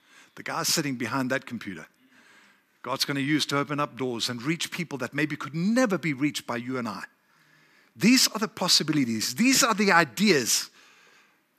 the guy sitting behind that computer god's going to use to open up doors and reach people that maybe could never be reached by you and i these are the possibilities these are the ideas